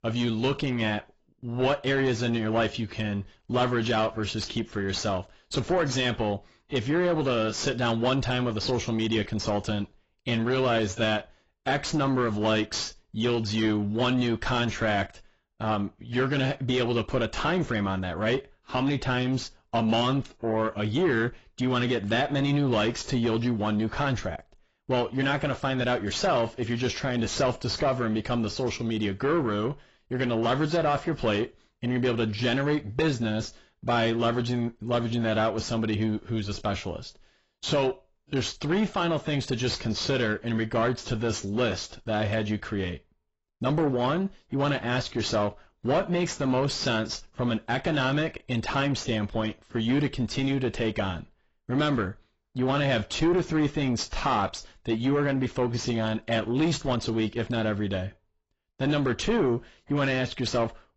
of you looking at what areas in your life you can leverage out versus keep for yourself. So, for example, if you're able to sit down one time with a social media consultant and realize that X number of likes yields you one new contract. Um, you're going to be able to put a time frame on that right how many times a month or a year do you want to get that many new likes to yield you one new contract well you're not going to find that out yourself if you're just trying to self-discover and become the social media guru you're going to leverage that off your plate and you're going to be able to generate business by leveraging, leveraging that out with somebody who, who's a specialist so there's three final things to just consider in regards to this list that i had you create Number 1, you want to ask yourself what makes the most sense from an economic and time standpoint for you to continue to take on. Remember, you want to have 2 to 3 things tops that you are going to be focusing on at least once a week if not every day. Then number 2, you want to ask yourself